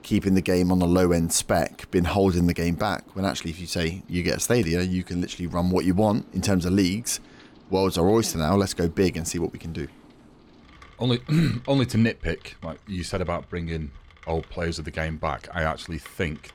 keeping the game on a low-end spec been holding the game back when actually if you say you get a Stadia, you can literally run what you want in terms of leagues. Worlds our oyster now. Let's go big and see what we can do. Only, only to nitpick, like you said about bringing old players of the game back. I actually think